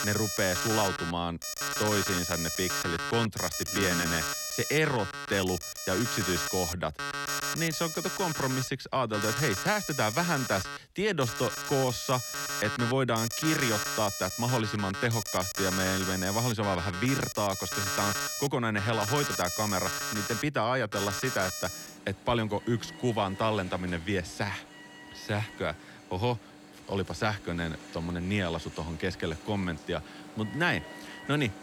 ne rupeaa sulautumaan toisiinsa ne pikselit. Kontrasti mm. pienenee. Se erottelu ja yksityiskohdat niin se on kompromissiksi ajateltu, että hei, säästetään vähän tässä tiedostokoossa, että me voidaan kirjoittaa tätä mahdollisimman tehokkaasti ja meillä menee mahdollisimman vähän virtaa, koska sitä siis on kokonainen hela hoito tämä kamera, niin pitää ajatella sitä, että, että, paljonko yksi kuvan tallentaminen vie sähköä. Oho, olipa sähköinen tuommoinen nielasu tuohon keskelle kommenttia. Mutta näin, no niin,